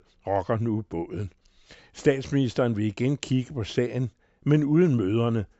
rokker nu båden. Statsministeren vil igen kigge på sagen, men uden møderne